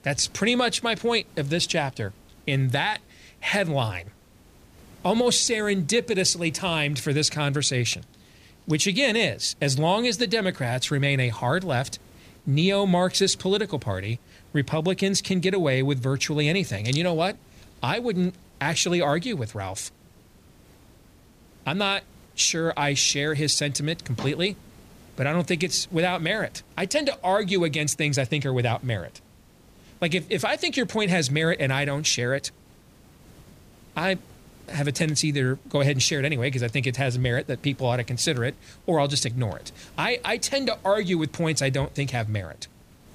That's pretty much my point of this chapter in that headline, almost serendipitously timed for this conversation, which again is as long as the Democrats remain a hard left, neo Marxist political party, Republicans can get away with virtually anything. And you know what? I wouldn't actually argue with Ralph. I'm not sure I share his sentiment completely, but I don't think it's without merit. I tend to argue against things I think are without merit. Like if if I think your point has merit and I don't share it, I have a tendency to either go ahead and share it anyway, because I think it has merit that people ought to consider it, or I'll just ignore it. I, I tend to argue with points I don't think have merit.